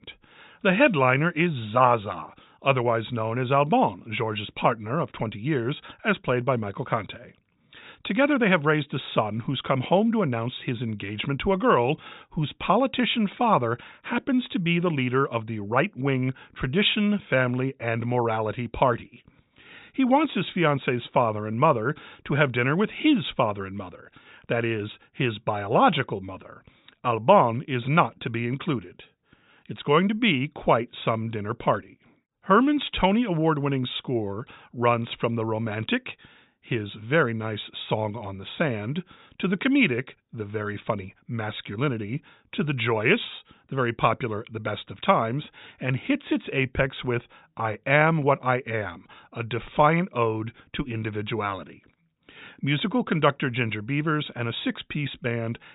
The headliner is Zaza, otherwise known as Albon, Georges' partner of twenty years, as played by Michael Conte. Together they have raised a son who's come home to announce his engagement to a girl whose politician father happens to be the leader of the right-wing Tradition, Family, and Morality Party. He wants his fiance's father and mother to have dinner with his father and mother, that is, his biological mother. Albon is not to be included. It's going to be quite some dinner party. Herman's Tony Award winning score runs from the romantic. His very nice Song on the Sand, to the comedic, the very funny masculinity, to the joyous, the very popular The Best of Times, and hits its apex with I Am What I Am, a defiant ode to individuality. Musical conductor Ginger Beavers and a six piece band